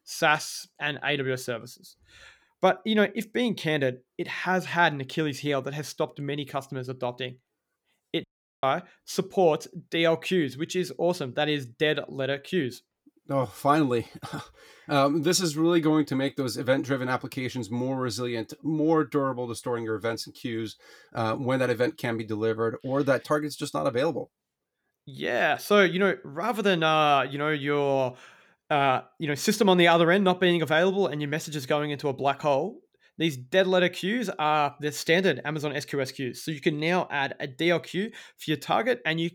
SaaS, and AWS services. But you know, if being candid, it has had an Achilles heel that has stopped many customers adopting. It shy supports DLQs, which is awesome. That is dead letter queues. Oh, finally! um, this is really going to make those event-driven applications more resilient, more durable to storing your events and queues uh, when that event can be delivered or that target's just not available. Yeah. So you know, rather than uh, you know your uh, you know, system on the other end not being available, and your messages going into a black hole. These dead letter queues are the standard Amazon SQS queues. So you can now add a DLQ for your target, and you